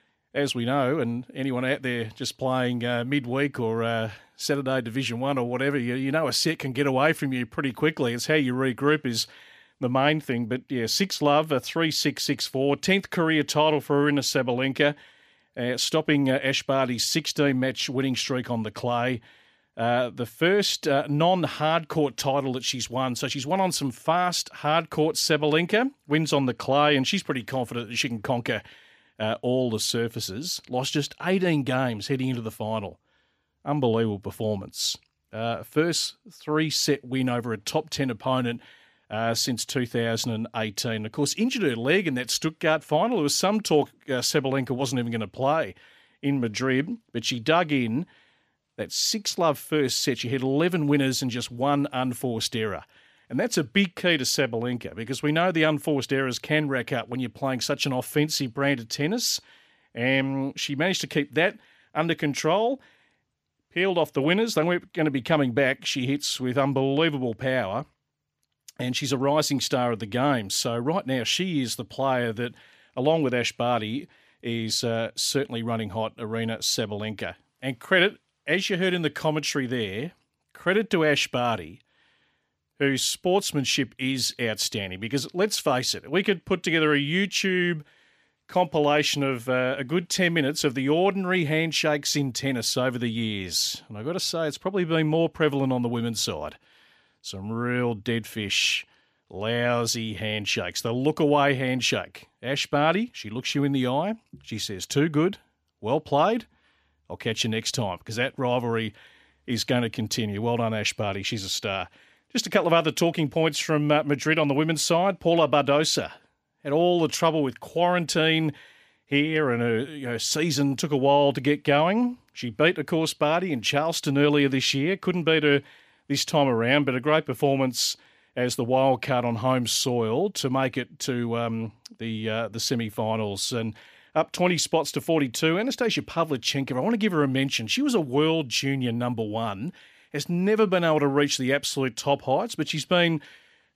As we know, and anyone out there just playing uh, midweek or uh, Saturday Division One or whatever, you, you know a set can get away from you pretty quickly. It's how you regroup is the main thing. But yeah, six love a 10th six, six, career title for irina Sabalenka, uh, stopping uh, Ashbardi's sixteen match winning streak on the clay. Uh, the first uh, non-hardcourt title that she's won, so she's won on some fast hardcourt. Sabalenka wins on the clay, and she's pretty confident that she can conquer. Uh, all the surfaces lost just 18 games heading into the final. Unbelievable performance. Uh, first three set win over a top 10 opponent uh, since 2018. Of course, injured her leg in that Stuttgart final. There was some talk uh, Sebalenka wasn't even going to play in Madrid, but she dug in that six love first set. She had 11 winners and just one unforced error. And that's a big key to Sabalenka because we know the unforced errors can rack up when you're playing such an offensive brand of tennis. And she managed to keep that under control. Peeled off the winners. Then we're going to be coming back. She hits with unbelievable power. And she's a rising star of the game. So right now she is the player that, along with Ash Barty, is uh, certainly running hot arena Sabalenka. And credit, as you heard in the commentary there, credit to Ash Barty. Whose sportsmanship is outstanding? Because let's face it, we could put together a YouTube compilation of uh, a good ten minutes of the ordinary handshakes in tennis over the years, and I've got to say it's probably been more prevalent on the women's side. Some real dead fish, lousy handshakes. The look away handshake. Ash Barty, she looks you in the eye. She says, "Too good, well played." I'll catch you next time because that rivalry is going to continue. Well done, Ash Barty. She's a star. Just a couple of other talking points from Madrid on the women's side. Paula Bardosa had all the trouble with quarantine here, and her you know, season took a while to get going. She beat, of course, party in Charleston earlier this year. Couldn't beat her this time around, but a great performance as the wild card on home soil to make it to um, the, uh, the semi finals. And up 20 spots to 42, Anastasia Pavlichenko, I want to give her a mention. She was a world junior number one. Has never been able to reach the absolute top heights, but she's been